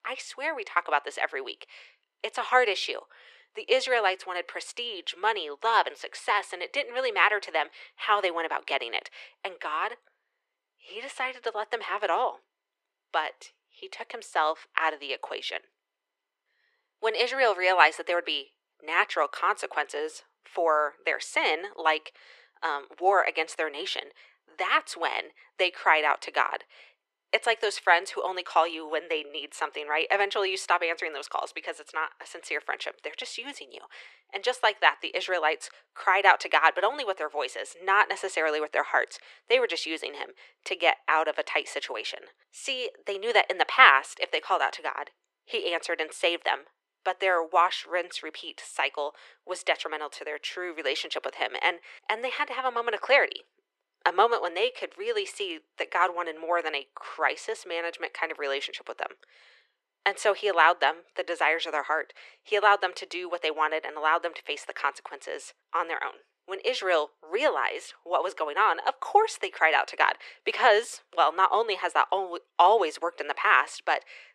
I swear we talk about this every week. It's a heart issue. The Israelites wanted prestige, money, love, and success, and it didn't really matter to them how they went about getting it. And God, He decided to let them have it all, but He took Himself out of the equation. When Israel realized that there would be natural consequences for their sin, like um, war against their nation, that's when they cried out to God. It's like those friends who only call you when they need something, right? Eventually you stop answering those calls because it's not a sincere friendship. They're just using you. And just like that, the Israelites cried out to God, but only with their voices, not necessarily with their hearts. They were just using Him to get out of a tight situation. See, they knew that in the past, if they called out to God, He answered and saved them but their wash rinse repeat cycle was detrimental to their true relationship with him and and they had to have a moment of clarity a moment when they could really see that God wanted more than a crisis management kind of relationship with them and so he allowed them the desires of their heart he allowed them to do what they wanted and allowed them to face the consequences on their own when israel realized what was going on of course they cried out to god because well not only has that always worked in the past but